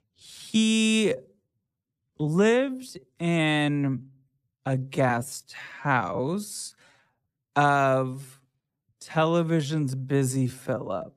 he lived in a guest house of television's busy